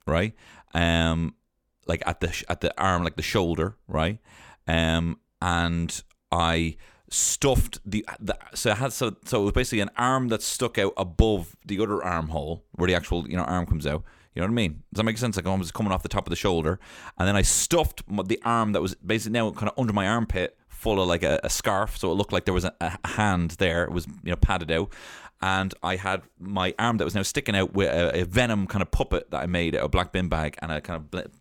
right um like at the at the arm like the shoulder right um and I stuffed the, the so it had so, so it was basically an arm that stuck out above the other armhole where the actual you know arm comes out you know what I mean does that make sense like I was coming off the top of the shoulder and then I stuffed the arm that was basically now kind of under my armpit Full of like a, a scarf, so it looked like there was a, a hand there. It was you know padded out, and I had my arm that was now sticking out with a, a venom kind of puppet that I made—a black bin bag and a kind of bl-